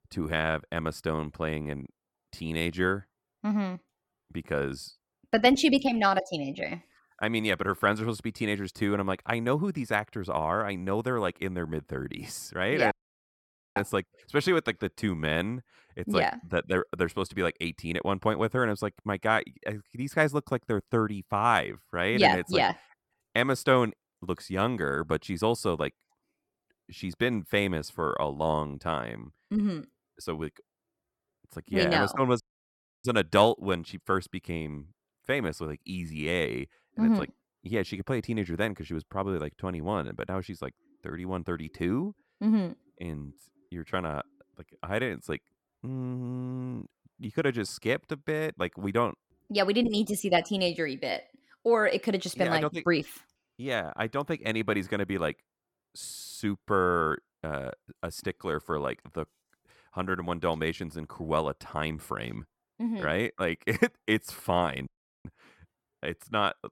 to have Emma Stone playing a teenager mm-hmm. because, but then she became not a teenager. I mean, yeah, but her friends are supposed to be teenagers too, and I'm like, I know who these actors are. I know they're like in their mid thirties, right? Yeah. And it's like, especially with like the two men, it's like yeah. that they're they're supposed to be like eighteen at one point with her, and I was like, my god, these guys look like they're thirty five, right? yeah. And it's yeah. Like, Emma Stone looks younger, but she's also like she's been famous for a long time mm-hmm. so we, it's like yeah this one was an adult when she first became famous with so like easy a and mm-hmm. it's like yeah she could play a teenager then because she was probably like 21 but now she's like 31 32 mm-hmm. and you're trying to like hide it it's like mm, you could have just skipped a bit like we don't yeah we didn't need to see that teenagery bit or it could have just been yeah, like brief think... yeah i don't think anybody's gonna be like super uh, a stickler for like the 101 dalmatians and cruella time frame mm-hmm. right like it, it's fine it's not